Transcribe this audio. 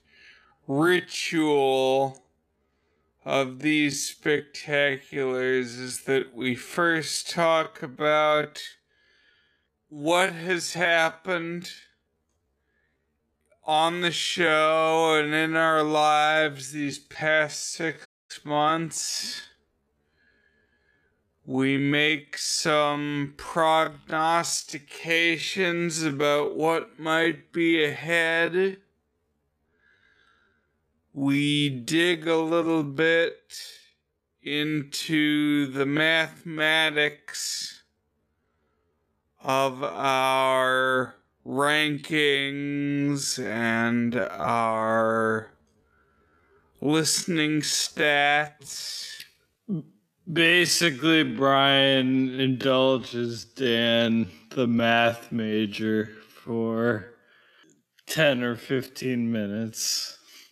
ritual of these spectaculars is that we first talk about what has happened on the show and in our lives these past six months, we make some prognostications about what might be ahead. We dig a little bit into the mathematics of our rankings and our listening stats. Basically, Brian indulges Dan, the math major, for 10 or 15 minutes.: